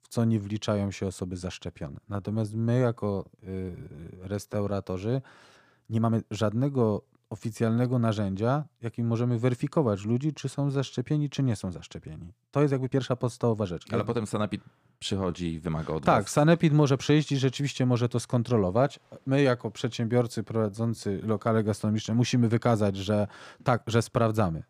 w Co nie wliczają się osoby zaszczepione. Natomiast my, jako y, restauratorzy, nie mamy żadnego oficjalnego narzędzia, jakim możemy weryfikować ludzi, czy są zaszczepieni, czy nie są zaszczepieni. To jest jakby pierwsza podstawowa rzecz. Ale potem Sanepit przychodzi i wymaga od. Tak, was. sanepid może przyjść i rzeczywiście może to skontrolować. My, jako przedsiębiorcy prowadzący lokale gastronomiczne, musimy wykazać, że tak, że sprawdzamy